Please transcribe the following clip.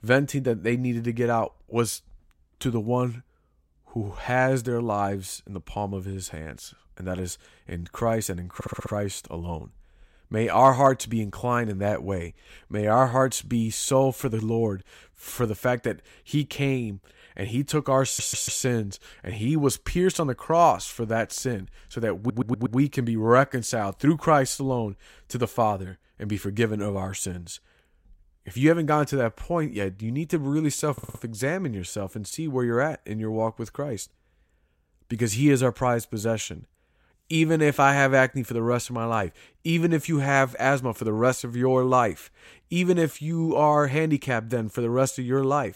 venting that they needed to get out was to the one who has their lives in the palm of his hands, and that is in Christ and in Christ alone. May our hearts be inclined in that way. May our hearts be so for the Lord, for the fact that he came and he took our sins and he was pierced on the cross for that sin so that we can be reconciled through Christ alone to the Father and be forgiven of our sins. If you haven't gotten to that point yet, you need to really self-examine yourself and see where you're at in your walk with Christ because he is our prized possession. Even if I have acne for the rest of my life, even if you have asthma for the rest of your life, even if you are handicapped then for the rest of your